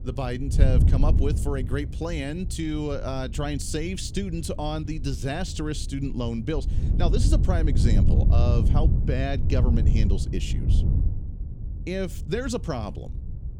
the Bidens have come up with for a great plan to uh, try and save students on the disastrous student loan bills. Now, this is a prime example of how bad government handles issues. If there's a problem,